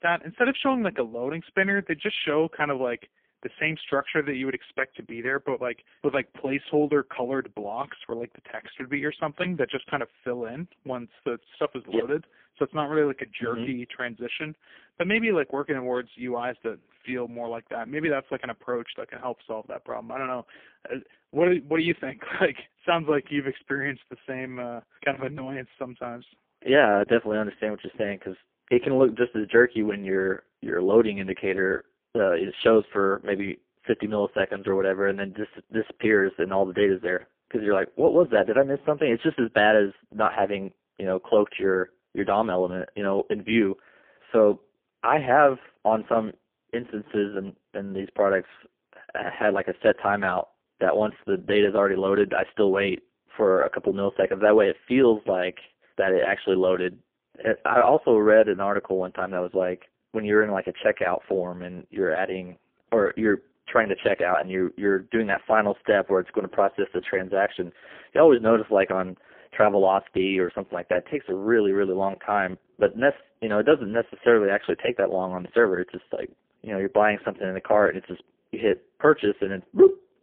that instead of showing like a loading spinner they just show kind of like the same structure that you would expect to be there but like with like placeholder colored blocks where like the text would be or something that just kind of fill in once the stuff is loaded yeah. so it's not really like a jerky mm-hmm. transition but maybe like working towards uis that feel more like that maybe that's like an approach that can help solve that problem i don't know what do, what do you think like it sounds like you've experienced the same uh, kind of annoyance sometimes. yeah i definitely understand what you're saying because it can look just as jerky when your your loading indicator. Uh, it shows for maybe fifty milliseconds or whatever and then dis- disappears and all the data's there. Because you're like, what was that? Did I miss something? It's just as bad as not having, you know, cloaked your your DOM element, you know, in view. So I have on some instances and in, in these products I had like a set timeout that once the data's already loaded, I still wait for a couple milliseconds. That way it feels like that it actually loaded. I also read an article one time that was like when you're in like a checkout form and you're adding or you're trying to check out and you are you're doing that final step where it's going to process the transaction you always notice like on travelocity or something like that it takes a really really long time but ness nece- you know it doesn't necessarily actually take that long on the server it's just like you know you're buying something in the cart and it's just you hit purchase and it's boop